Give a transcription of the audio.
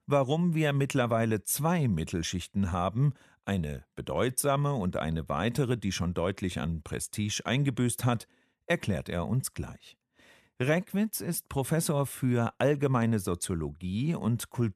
warum wir mittlerweile zwei Mittelschichten haben, eine bedeutsame und eine weitere, die schon deutlich an Prestige eingebüßt hat, erklärt er uns gleich. Reckwitz ist Professor für Allgemeine Soziologie und